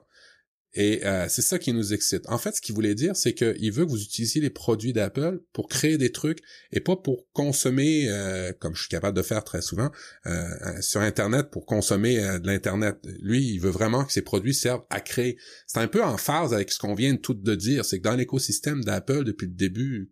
Et euh, c'est ça qui nous excite. En fait, ce qu'il voulait dire, c'est qu'il veut que vous utilisiez les produits d'Apple pour créer des trucs et pas pour consommer, euh, comme je suis capable de faire très souvent, euh, sur Internet, pour consommer euh, de l'Internet. Lui, il veut vraiment que ces produits servent à créer. C'est un peu en phase avec ce qu'on vient de tout de dire. C'est que dans l'écosystème d'Apple, depuis le début